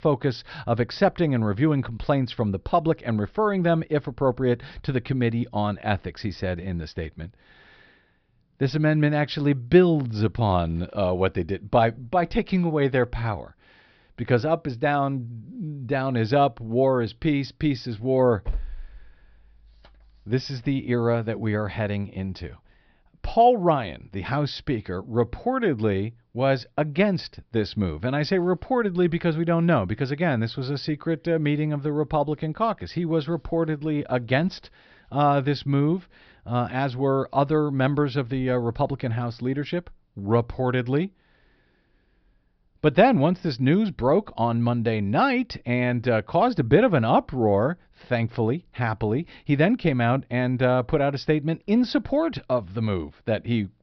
focus of accepting and reviewing complaints from the public and referring them, if appropriate, to the committee on ethics, he said in the statement. This amendment actually builds upon uh, what they did by, by taking away their power. Because up is down, down is up, war is peace, peace is war. This is the era that we are heading into. Paul Ryan, the House Speaker, reportedly was against this move. And I say reportedly because we don't know, because again, this was a secret uh, meeting of the Republican caucus. He was reportedly against uh, this move. Uh, as were other members of the uh, Republican House leadership, reportedly. But then, once this news broke on Monday night and uh, caused a bit of an uproar, thankfully, happily, he then came out and uh, put out a statement in support of the move that he